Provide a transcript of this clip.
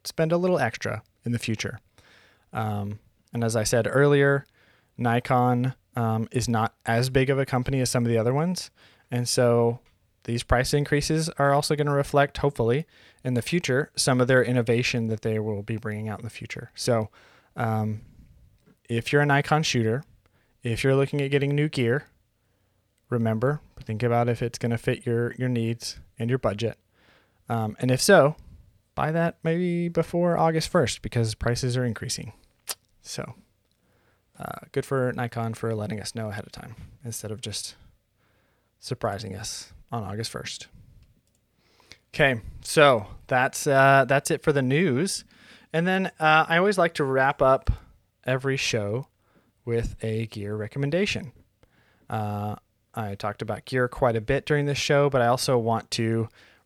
spend a little extra in the future. Um, and as I said earlier, Nikon um, is not as big of a company as some of the other ones. And so these price increases are also going to reflect, hopefully, in the future, some of their innovation that they will be bringing out in the future. So um, if you're a Nikon shooter, if you're looking at getting new gear, remember, think about if it's going to fit your, your needs and your budget. Um, and if so, buy that maybe before August 1st because prices are increasing so uh, good for nikon for letting us know ahead of time instead of just surprising us on august 1st okay so that's uh, that's it for the news and then uh, i always like to wrap up every show with a gear recommendation uh, i talked about gear quite a bit during this show but i also want to